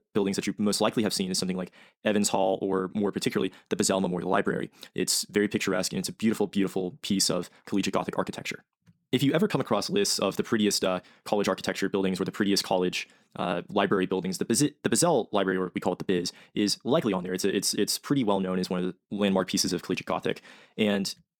buildings that you most likely have seen is something like Evans Hall or, more particularly, the Bazell Memorial Library. It's very picturesque, and it's a beautiful, beautiful piece of collegiate Gothic architecture. If you ever come across lists of the prettiest uh, college architecture buildings or the prettiest college... Uh, library buildings, the Bizi- the Bazell Library, or we call it the Biz, is likely on there. It's a, it's, it's pretty well known as one of the landmark pieces of collegiate Gothic, and